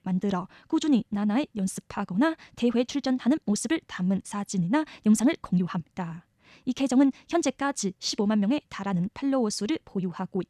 만들어 꾸준히 나나의 연습하거나 대회 출전하는 모습을 담은 사진이나 영상을 공유합니다. 이 계정은 현재까지 15만 명에 달하는 팔로워 수를 보유하고